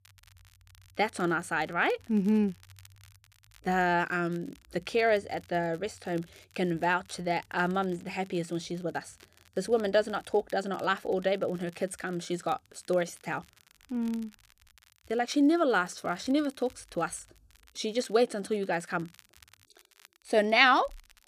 That's on our side, right? Mm-hmm. The um, the carers at the rest home can vouch that our mum's the happiest when she's with us. This woman does not talk, does not laugh all day, but when her kids come, she's got stories to tell. Mm. They're like she never laughs for us. She never talks to us. She just waits until you guys come. So now